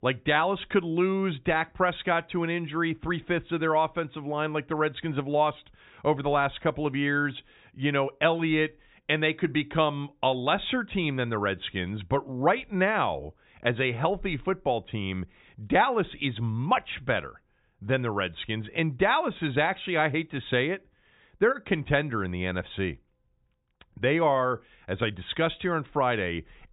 Like Dallas could lose Dak Prescott to an injury, three fifths of their offensive line, like the Redskins have lost over the last couple of years. You know, Elliott, and they could become a lesser team than the Redskins. But right now, as a healthy football team, Dallas is much better. Than the Redskins. And Dallas is actually, I hate to say it, they're a contender in the NFC. They are, as I discussed here on Friday,